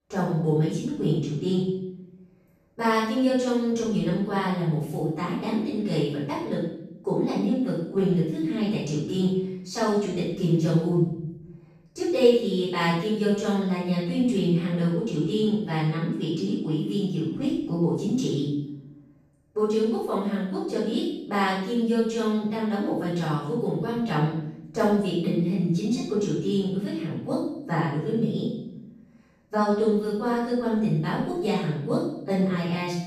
trong bộ máy chính quyền Triều Tiên. Bà Kim Yo-jong trong nhiều năm qua là một phụ tá đáng tin cậy và đắc lực cũng là nhân vật quyền lực thứ hai tại Triều Tiên sau chủ tịch Kim Jong Un. Trước đây thì bà Kim Yo Jong là nhà tuyên truyền hàng đầu của Triều Tiên và nắm vị trí ủy viên dự khuyết của Bộ Chính trị. Bộ trưởng Quốc phòng Hàn Quốc cho biết bà Kim Yo Jong đang đóng một vai trò vô cùng quan trọng trong việc định hình chính sách của Triều Tiên đối với Hàn Quốc và đối với Mỹ. Vào tuần vừa qua cơ quan tình báo quốc gia Hàn Quốc NIS